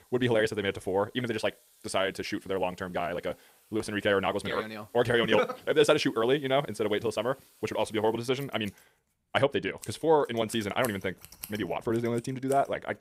Would be hilarious if they made it to four. Even if they just like decide to shoot for their long term guy, like a Luis Enrique or Nogglesman. Or, or Gary O'Neill. Or Gary O'Neill. If they decide to shoot early, you know, instead of wait till the summer, which would also be a horrible decision. I mean, I hope they do. Because four in one season, I don't even think maybe Watford is the only team to do that. Like I